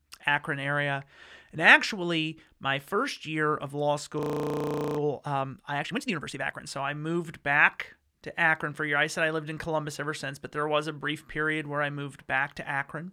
Akron area. And actually, my first year of law school, um, I actually went to the University of Akron, so I moved back to Akron for a year. I said I lived in Columbus ever since, but there was a brief period where I moved back to Akron.